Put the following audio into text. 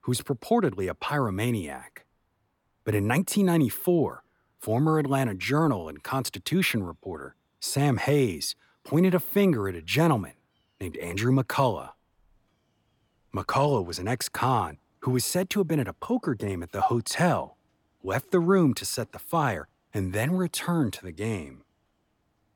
who's purportedly a pyromaniac but in 1994 former atlanta journal and constitution reporter sam hayes pointed a finger at a gentleman named andrew mccullough mccullough was an ex-con who was said to have been at a poker game at the hotel left the room to set the fire and then returned to the game.